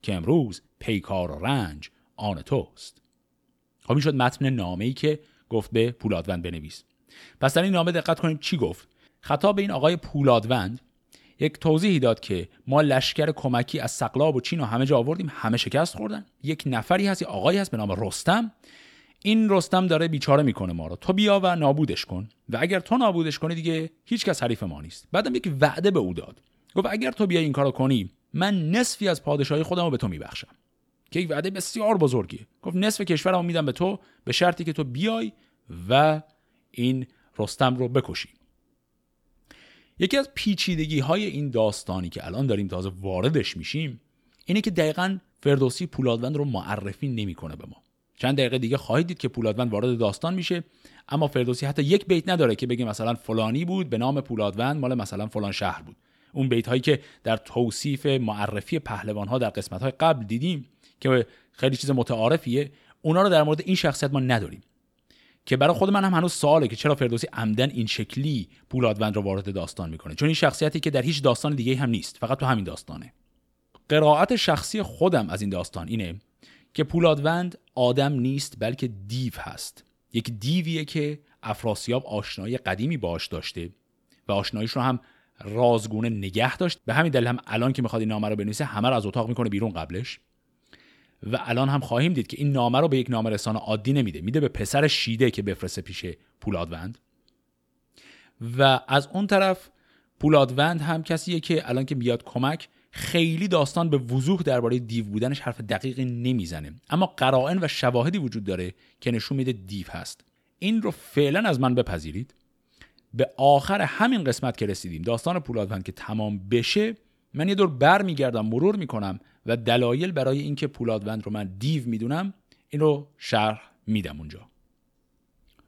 که امروز پیکار و رنج آن توست خب این شد متن نامه‌ای که گفت به پولادوند بنویس پس در این نامه دقت کنیم چی گفت خطاب به این آقای پولادوند یک توضیحی داد که ما لشکر کمکی از سقلاب و چین و همه جا آوردیم همه شکست خوردن یک نفری هست یا آقایی هست به نام رستم این رستم داره بیچاره میکنه ما رو تو بیا و نابودش کن و اگر تو نابودش کنی دیگه هیچ کس حریف ما نیست بعدم یک وعده به او داد گفت اگر تو بیای این کارو کنی من نصفی از پادشاهی خودم رو به تو میبخشم که یک وعده بسیار بزرگی گفت نصف کشورمو میدم به تو به شرطی که تو بیای و این رستم رو بکشی یکی از پیچیدگی های این داستانی که الان داریم تازه واردش میشیم اینه که دقیقا فردوسی پولادوند رو معرفی نمیکنه به ما چند دقیقه دیگه خواهید دید که پولادوند وارد داستان میشه اما فردوسی حتی یک بیت نداره که بگه مثلا فلانی بود به نام پولادوند مال مثلا فلان شهر بود اون بیت هایی که در توصیف معرفی پهلوان ها در قسمت های قبل دیدیم که خیلی چیز متعارفیه اونا رو در مورد این شخصیت ما نداریم که برای خود من هم هنوز سواله که چرا فردوسی عمدن این شکلی پولادوند رو وارد داستان میکنه چون این شخصیتی که در هیچ داستان دیگه هم نیست فقط تو همین داستانه قرائت شخصی خودم از این داستان اینه که پولادوند آدم نیست بلکه دیو هست یک دیویه که افراسیاب آشنایی قدیمی باش داشته و آشنایش رو هم رازگونه نگه داشت به همین دلیل هم الان که میخواد این نامه رو بنویسه همه رو از اتاق میکنه بیرون قبلش و الان هم خواهیم دید که این نامه رو به یک نامه رسان عادی نمیده میده به پسر شیده که بفرسه پیش پولادوند و از اون طرف پولادوند هم کسیه که الان که میاد کمک خیلی داستان به وضوح درباره دیو بودنش حرف دقیقی نمیزنه اما قرائن و شواهدی وجود داره که نشون میده دیو هست این رو فعلا از من بپذیرید به آخر همین قسمت که رسیدیم داستان پولادوند که تمام بشه من یه دور بر میگردم مرور میکنم و دلایل برای اینکه پولادوند رو من دیو میدونم این رو شرح میدم اونجا